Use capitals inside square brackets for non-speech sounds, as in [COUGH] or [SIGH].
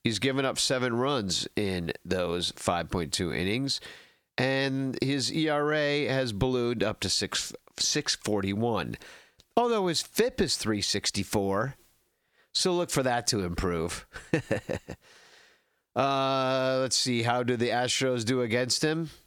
He's given up seven runs in those 5.2 innings. And his ERA has ballooned up to six. 641, although his FIP is 364, so look for that to improve. [LAUGHS] uh, let's see how do the Astros do against him?